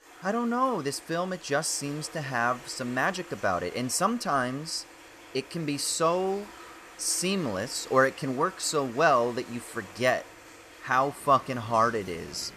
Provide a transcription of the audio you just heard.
I don't know, this film, it just seems to have some magic about it. And sometimes it can be so seamless or it can work so well that you forget how fucking hard it is